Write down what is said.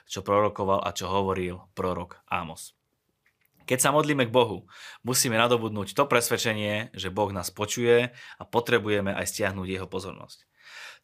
čo prorokoval a čo hovoril prorok Amos. Keď sa modlíme k Bohu, musíme nadobudnúť to presvedčenie, že Boh nás počuje a potrebujeme aj stiahnuť jeho pozornosť.